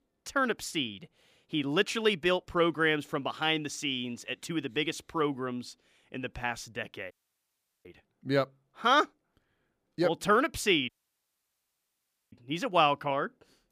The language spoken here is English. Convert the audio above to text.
Turnipseed, He literally built programs from behind the scenes at two of the biggest programs in the past decade. Yep. Huh? Yep. Well, turnip seed. He's a wild card.